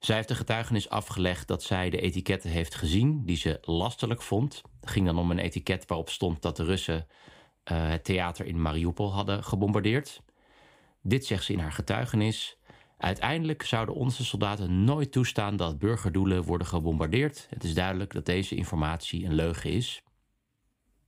Zij heeft de getuigenis afgelegd dat zij de etiketten heeft gezien... die ze lastelijk vond. Het ging dan om een etiket waarop stond dat de Russen... het theater in Mariupol hadden gebombardeerd. Dit zegt ze in haar getuigenis. Uiteindelijk zouden onze soldaten nooit toestaan... dat burgerdoelen worden gebombardeerd. Het is duidelijk dat deze informatie een leugen is.